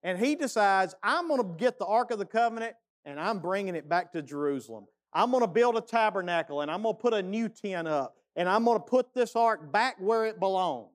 and he decides, "I'm going to get the Ark of the Covenant and I'm bringing it back to Jerusalem. I'm going to build a tabernacle and I'm going to put a new tent up and I'm going to put this Ark back where it